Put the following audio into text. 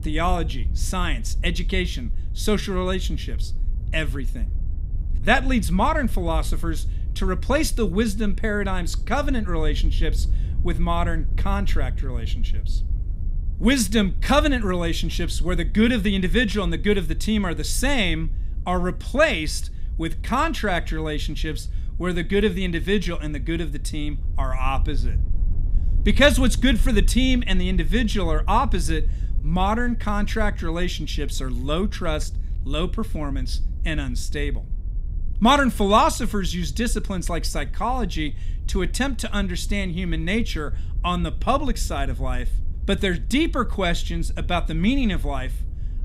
theology, science, education, social relationships, everything. That leads modern philosophers to replace the wisdom paradigm's covenant relationships with modern contract relationships. Wisdom covenant relationships, where the good of the individual and the good of the team are the same, are replaced with contract relationships where the good of the individual and the good of the team are opposite. Because what's good for the team and the individual are opposite, modern contract relationships are low trust, low performance, and unstable. Modern philosophers use disciplines like psychology to attempt to understand human nature on the public side of life. But there's deeper questions about the meaning of life